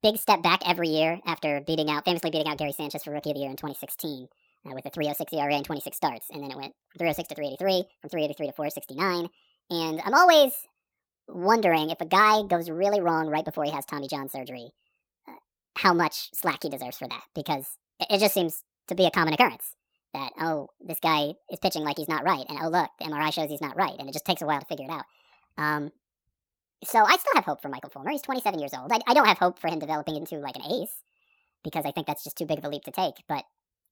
big step back every year after beating out famously beating out Gary Sanchez for rookie of the year in 2016 uh, with a 306 ERA and 26 starts and then it went 306 to 383 from 383 to 469 and i'm always wondering if a guy goes really wrong right before he has Tommy John surgery uh, how much slack he deserves for that because it, it just seems to be a common occurrence, that oh this guy is pitching like he's not right, and oh look the MRI shows he's not right, and it just takes a while to figure it out. Um, so I still have hope for Michael Fulmer. He's twenty-seven years old. I I don't have hope for him developing into like an ace, because I think that's just too big of a leap to take. But